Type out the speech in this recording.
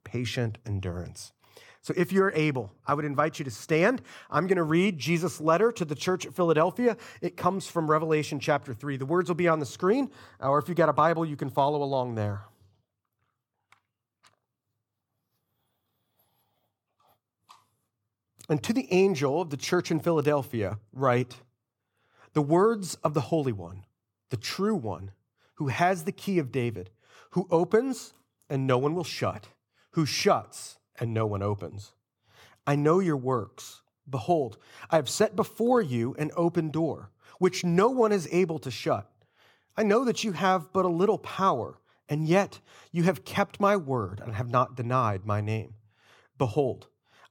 patient endurance. So, if you're able, I would invite you to stand. I'm going to read Jesus' letter to the church at Philadelphia. It comes from Revelation chapter 3. The words will be on the screen, or if you've got a Bible, you can follow along there. And to the angel of the church in Philadelphia, write, The words of the Holy One, the true One, who has the key of David, who opens and no one will shut, who shuts and no one opens. I know your works. Behold, I have set before you an open door, which no one is able to shut. I know that you have but a little power, and yet you have kept my word and have not denied my name. Behold,